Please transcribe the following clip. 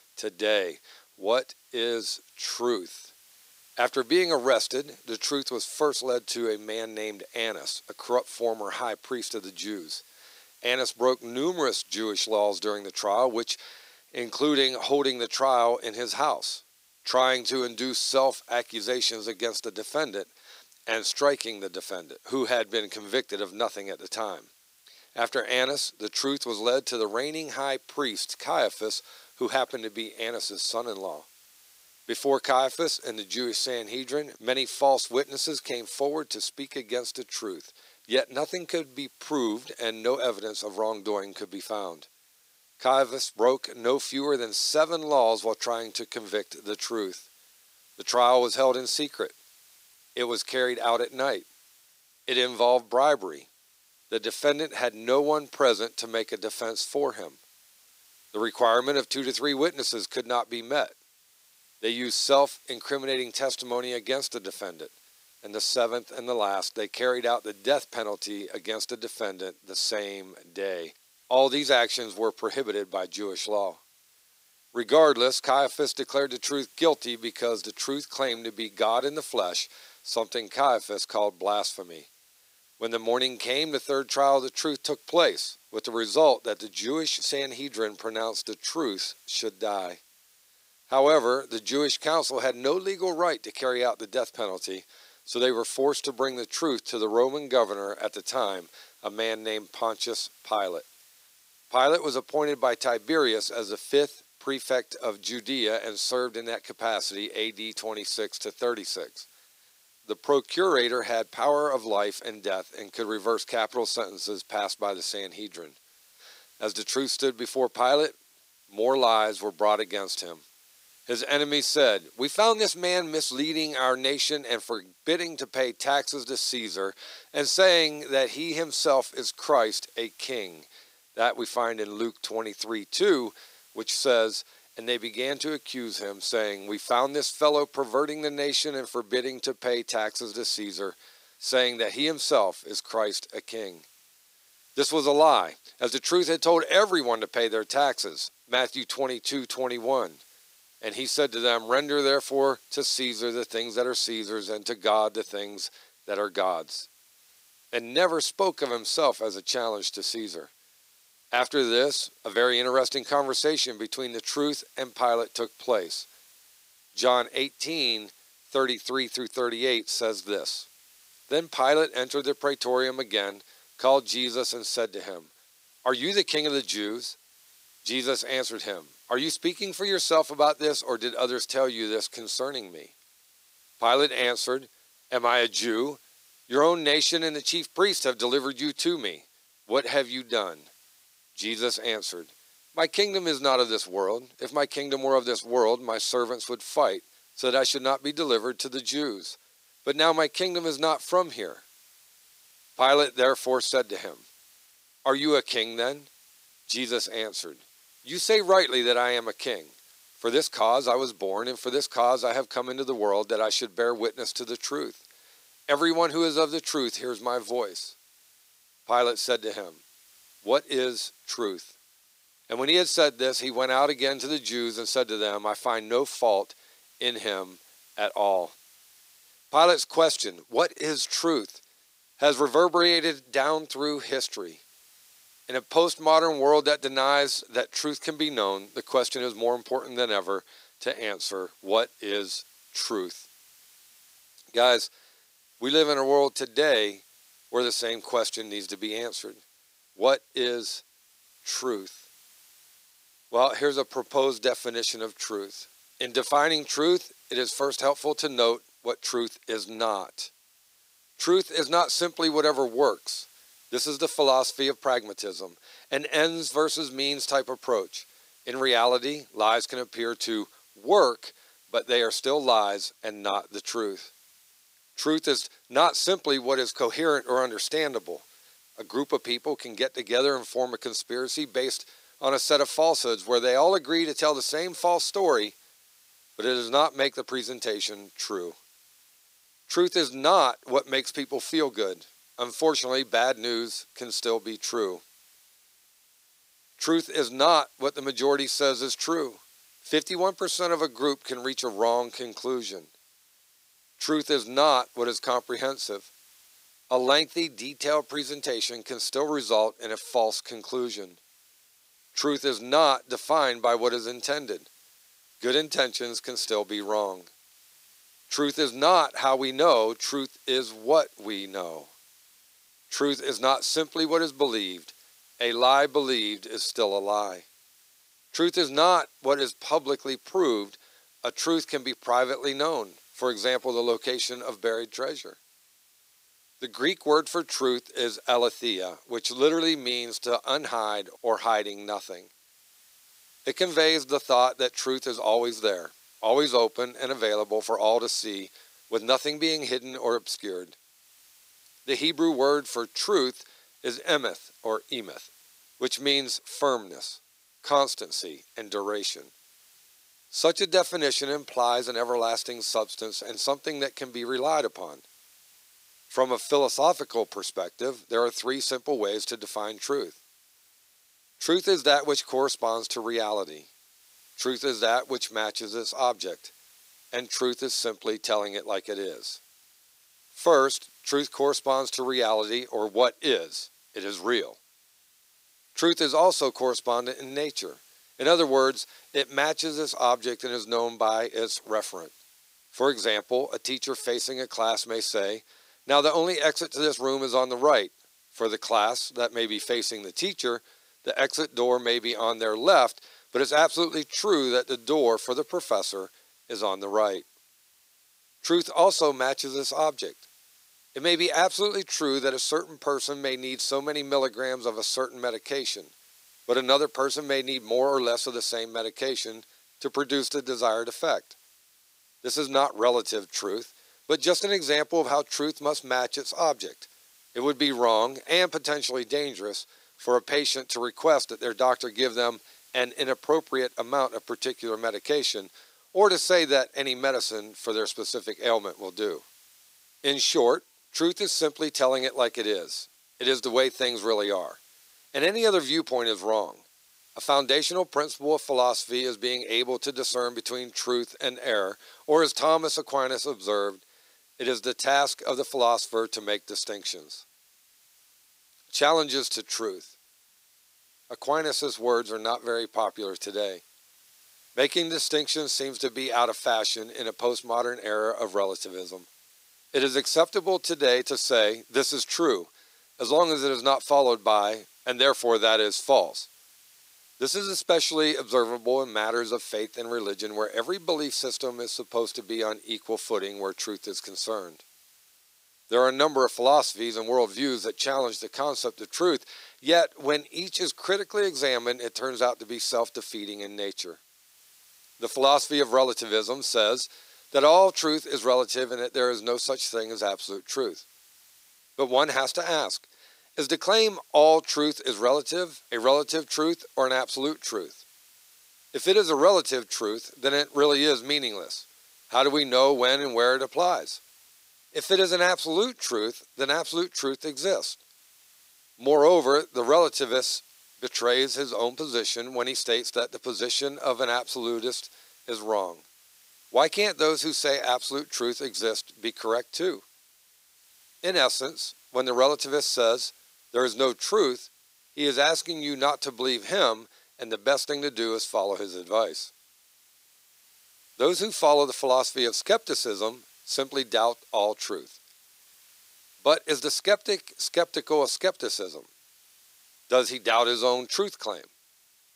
today. What is truth? After being arrested, the truth was first led to a man named Annas, a corrupt former high priest of the Jews. Annas broke numerous Jewish laws during the trial, which including holding the trial in his house, trying to induce self-accusations against the defendant, and striking the defendant who had been convicted of nothing at the time. After Annas, the truth was led to the reigning high priest Caiaphas, who happened to be Anna's son-in-law before Caiaphas and the Jewish Sanhedrin many false witnesses came forward to speak against the truth yet nothing could be proved and no evidence of wrongdoing could be found Caiaphas broke no fewer than 7 laws while trying to convict the truth the trial was held in secret it was carried out at night it involved bribery the defendant had no one present to make a defense for him the requirement of 2 to 3 witnesses could not be met. They used self-incriminating testimony against the defendant, and the 7th and the last they carried out the death penalty against a defendant the same day. All these actions were prohibited by Jewish law. Regardless, Caiaphas declared the truth guilty because the truth claimed to be God in the flesh, something Caiaphas called blasphemy. When the morning came the third trial of the truth took place with the result that the Jewish Sanhedrin pronounced the truth should die. However, the Jewish council had no legal right to carry out the death penalty, so they were forced to bring the truth to the Roman governor at the time, a man named Pontius Pilate. Pilate was appointed by Tiberius as the fifth prefect of Judea and served in that capacity AD 26 to 36. The procurator had power of life and death and could reverse capital sentences passed by the Sanhedrin. As the truth stood before Pilate, more lies were brought against him. His enemies said, We found this man misleading our nation and forbidding to pay taxes to Caesar and saying that he himself is Christ, a king. That we find in Luke 23 2, which says, and they began to accuse him saying we found this fellow perverting the nation and forbidding to pay taxes to caesar saying that he himself is christ a king this was a lie as the truth had told everyone to pay their taxes matthew 22:21 and he said to them render therefore to caesar the things that are caesar's and to god the things that are god's and never spoke of himself as a challenge to caesar after this, a very interesting conversation between the truth and Pilate took place. John eighteen thirty three thirty eight through thirty eight says this. Then Pilate entered the praetorium again, called Jesus, and said to him, "Are you the King of the Jews?" Jesus answered him, "Are you speaking for yourself about this, or did others tell you this concerning me?" Pilate answered, "Am I a Jew? Your own nation and the chief priests have delivered you to me. What have you done?" Jesus answered, My kingdom is not of this world. If my kingdom were of this world, my servants would fight, so that I should not be delivered to the Jews. But now my kingdom is not from here. Pilate therefore said to him, Are you a king then? Jesus answered, You say rightly that I am a king. For this cause I was born, and for this cause I have come into the world, that I should bear witness to the truth. Everyone who is of the truth hears my voice. Pilate said to him, what is truth? And when he had said this, he went out again to the Jews and said to them, I find no fault in him at all. Pilate's question, What is truth? has reverberated down through history. In a postmodern world that denies that truth can be known, the question is more important than ever to answer What is truth? Guys, we live in a world today where the same question needs to be answered. What is truth? Well, here's a proposed definition of truth. In defining truth, it is first helpful to note what truth is not. Truth is not simply whatever works. This is the philosophy of pragmatism, an ends versus means type approach. In reality, lies can appear to work, but they are still lies and not the truth. Truth is not simply what is coherent or understandable. A group of people can get together and form a conspiracy based on a set of falsehoods where they all agree to tell the same false story, but it does not make the presentation true. Truth is not what makes people feel good. Unfortunately, bad news can still be true. Truth is not what the majority says is true. 51% of a group can reach a wrong conclusion. Truth is not what is comprehensive. A lengthy, detailed presentation can still result in a false conclusion. Truth is not defined by what is intended. Good intentions can still be wrong. Truth is not how we know, truth is what we know. Truth is not simply what is believed. A lie believed is still a lie. Truth is not what is publicly proved. A truth can be privately known, for example, the location of buried treasure. The Greek word for truth is aletheia, which literally means to unhide or hiding nothing. It conveys the thought that truth is always there, always open and available for all to see, with nothing being hidden or obscured. The Hebrew word for truth is emeth or emeth, which means firmness, constancy, and duration. Such a definition implies an everlasting substance and something that can be relied upon. From a philosophical perspective, there are three simple ways to define truth. Truth is that which corresponds to reality. Truth is that which matches its object. And truth is simply telling it like it is. First, truth corresponds to reality or what is. It is real. Truth is also correspondent in nature. In other words, it matches its object and is known by its referent. For example, a teacher facing a class may say, now, the only exit to this room is on the right. For the class that may be facing the teacher, the exit door may be on their left, but it's absolutely true that the door for the professor is on the right. Truth also matches this object. It may be absolutely true that a certain person may need so many milligrams of a certain medication, but another person may need more or less of the same medication to produce the desired effect. This is not relative truth. But just an example of how truth must match its object. It would be wrong and potentially dangerous for a patient to request that their doctor give them an inappropriate amount of particular medication or to say that any medicine for their specific ailment will do. In short, truth is simply telling it like it is. It is the way things really are. And any other viewpoint is wrong. A foundational principle of philosophy is being able to discern between truth and error, or as Thomas Aquinas observed, it is the task of the philosopher to make distinctions. Challenges to truth. Aquinas' words are not very popular today. Making distinctions seems to be out of fashion in a postmodern era of relativism. It is acceptable today to say, This is true, as long as it is not followed by, and therefore that is false. This is especially observable in matters of faith and religion, where every belief system is supposed to be on equal footing where truth is concerned. There are a number of philosophies and worldviews that challenge the concept of truth, yet, when each is critically examined, it turns out to be self defeating in nature. The philosophy of relativism says that all truth is relative and that there is no such thing as absolute truth. But one has to ask, is to claim all truth is relative a relative truth or an absolute truth if it is a relative truth then it really is meaningless how do we know when and where it applies if it is an absolute truth then absolute truth exists moreover the relativist betrays his own position when he states that the position of an absolutist is wrong why can't those who say absolute truth exists be correct too in essence when the relativist says there is no truth, he is asking you not to believe him, and the best thing to do is follow his advice. Those who follow the philosophy of skepticism simply doubt all truth. But is the skeptic skeptical of skepticism? Does he doubt his own truth claim?